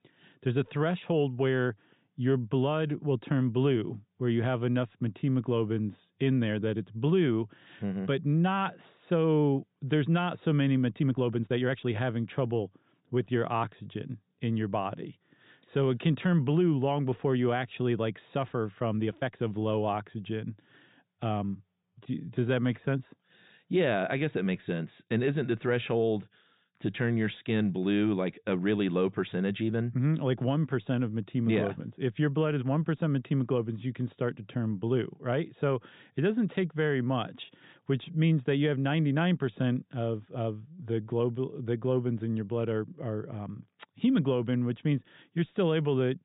there's a threshold where your blood will turn blue where you have enough metemoglobins in there that it's blue mm-hmm. but not so there's not so many metemoglobins that you're actually having trouble with your oxygen in your body so it can turn blue long before you actually like suffer from the effects of low oxygen. Um, do, does that make sense? Yeah, I guess that makes sense. And isn't the threshold to turn your skin blue like a really low percentage? Even mm-hmm. like one percent of methemoglobins. Yeah. If your blood is one percent metemoglobins, you can start to turn blue, right? So it doesn't take very much, which means that you have ninety nine percent of of the globul- the globins in your blood are are. Um, Hemoglobin, which means you're still able